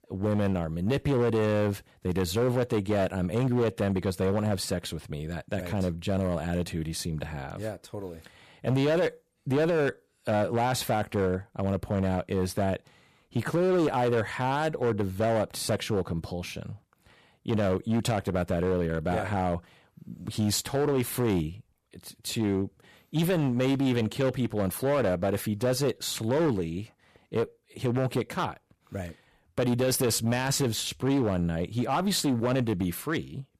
Women are manipulative. They deserve what they get. I'm angry at them because they won't have sex with me. That, that right. kind of general attitude he seemed to have. Yeah, totally. And the other, the other, uh, last factor I want to point out is that he clearly either had or developed sexual compulsion. You know you talked about that earlier about yeah. how he's totally free to even maybe even kill people in Florida, but if he does it slowly it he won't get caught right, but he does this massive spree one night. he obviously wanted to be free